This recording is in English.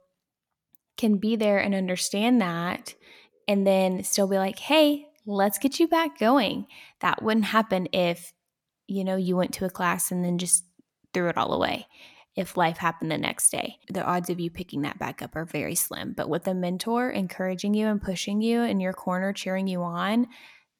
can be there and understand that, and then still be like, Hey, let's get you back going. That wouldn't happen if you know, you went to a class and then just threw it all away. If life happened the next day, the odds of you picking that back up are very slim. But with a mentor encouraging you and pushing you in your corner, cheering you on,